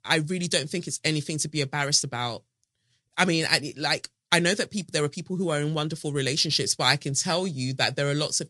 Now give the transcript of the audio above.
I really don't think it's anything to be embarrassed about. I mean, I, like, I know that people there are people who are in wonderful relationships, but I can tell you that there are lots of